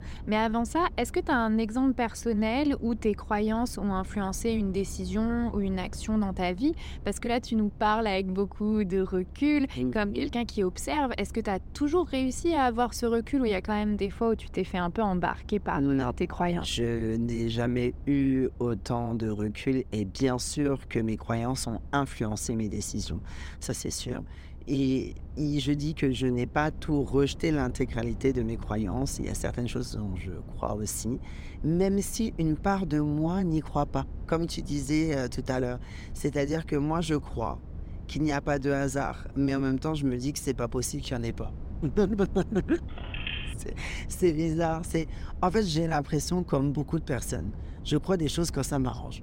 Mais avant ça, est-ce que tu as un exemple personnel où tes croyances ont influencé une décision ou une action dans ta vie Parce que là, tu nous parles avec beaucoup de recul, comme quelqu'un qui observe. Est-ce que tu as toujours réussi à avoir ce recul ou il y a quand même des fois où tu t'es fait un peu embarquer par non, tes croyances Je n'ai jamais eu autant de recul et bien sûr que mes croyances ont influencé mes décisions. Ça, c'est sûr. Et je dis que je n'ai pas tout rejeté l'intégralité de mes croyances. Il y a certaines choses dont je crois aussi, même si une part de moi n'y croit pas. Comme tu disais tout à l'heure, c'est-à-dire que moi je crois qu'il n'y a pas de hasard, mais en même temps je me dis que c'est pas possible qu'il n'y en ait pas. C'est, c'est bizarre. C'est, en fait, j'ai l'impression, comme beaucoup de personnes, je crois des choses quand ça m'arrange.